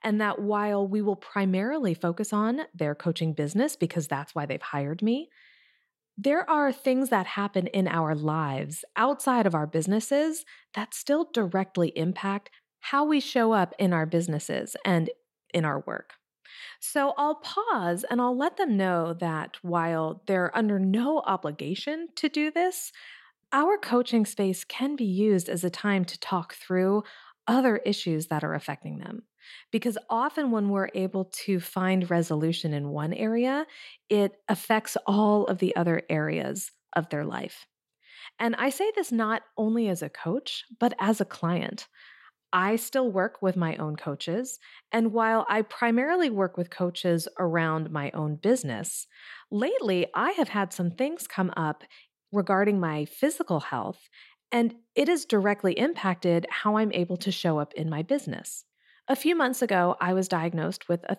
and that while we will primarily focus on their coaching business because that's why they've hired me, there are things that happen in our lives outside of our businesses that still directly impact how we show up in our businesses and in our work. So, I'll pause and I'll let them know that while they're under no obligation to do this, our coaching space can be used as a time to talk through other issues that are affecting them. Because often, when we're able to find resolution in one area, it affects all of the other areas of their life. And I say this not only as a coach, but as a client. I still work with my own coaches. And while I primarily work with coaches around my own business, lately I have had some things come up. Regarding my physical health, and it has directly impacted how I'm able to show up in my business. A few months ago, I was diagnosed with a